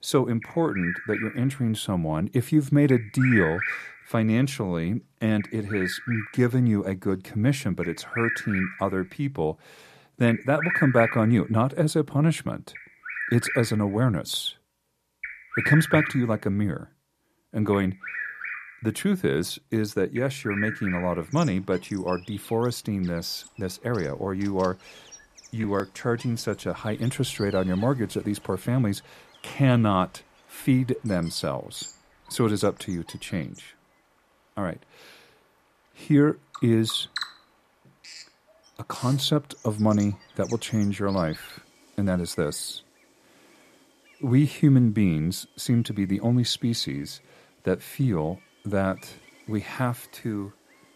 so important that you're entering someone if you've made a deal financially and it has given you a good commission but it's hurting other people then that will come back on you not as a punishment it's as an awareness. It comes back to you like a mirror and going, the truth is, is that yes, you're making a lot of money, but you are deforesting this, this area, or you are, you are charging such a high interest rate on your mortgage that these poor families cannot feed themselves. So it is up to you to change. All right. Here is a concept of money that will change your life, and that is this. We human beings seem to be the only species that feel that we have to